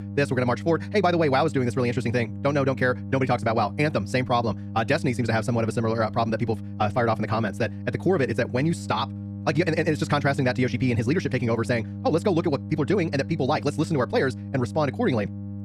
this, we're going to march forward. Hey, by the way, wow is doing this really interesting thing. Don't know, don't care. Nobody talks about wow. Anthem, same problem. Uh, Destiny seems to have somewhat of a similar uh, problem that people have uh, fired off in the comments that at the core of it it's that when you stop like and and it's just contrasting that to Yoshi P and his leadership taking over saying, "Oh, let's go look at what people are doing and that people like. Let's listen to our players and respond accordingly.